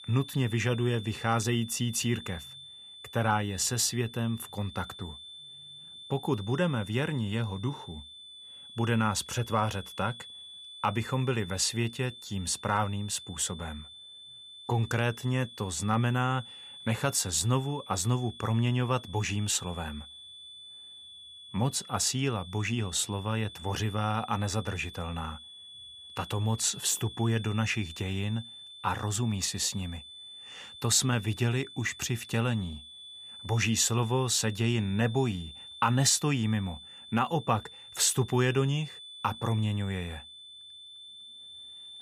nutně vyžaduje vycházející církev, která je se světem v kontaktu. Pokud budeme věrni jeho duchu, bude nás přetvářet tak, abychom byli ve světě tím správným způsobem. Konkrétně to znamená nechat se znovu a znovu proměňovat Božím slovem. Moc a síla Božího slova je tvořivá a nezadržitelná. Tato moc vstupuje do našich dějin a rozumí si s nimi. To jsme viděli už při vtělení. Boží slovo se dějin nebojí a nestojí mimo. Naopak vstupuje do nich a proměňuje je.